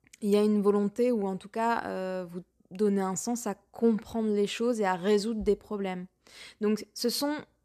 il y a une volonté ou en tout cas euh, vous donnez un sens à comprendre les choses et à résoudre des problèmes donc ce sont